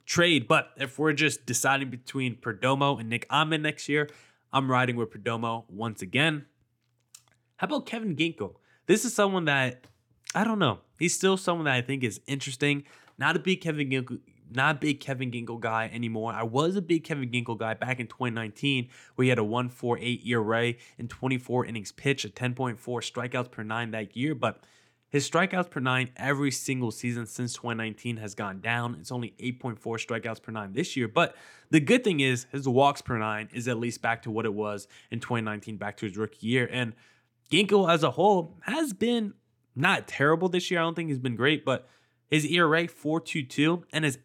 trade. But if we're just deciding between Perdomo and Nick Ahmed next year, I'm riding with Perdomo once again. How about Kevin Ginkle? This is someone that, I don't know, he's still someone that I think is interesting. Not a big Kevin Ginkle, not big Kevin Ginkle guy anymore. I was a big Kevin Ginkle guy back in 2019 where he had a 1.48 year array and 24 innings pitch, a 10.4 strikeouts per nine that year, but his strikeouts per nine every single season since 2019 has gone down it's only 8.4 strikeouts per nine this year but the good thing is his walks per nine is at least back to what it was in 2019 back to his rookie year and ginko as a whole has been not terrible this year i don't think he's been great but his era 422 and his